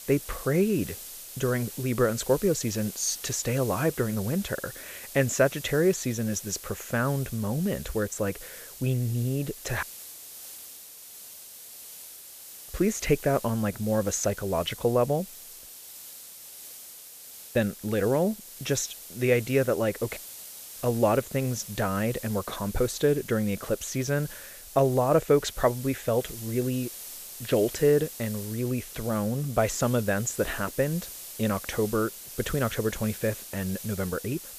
They prayed during libra and scorpio seasons to stay alive during the winter and sagittarius season is this profound moment where it's like we need to have please take that on like more of a psychological level than literal just the idea that like okay a lot of things died and were composted during the eclipse season a lot of folks probably felt really jolted and really thrown by some events that happened in October, between October 25th and November 8th,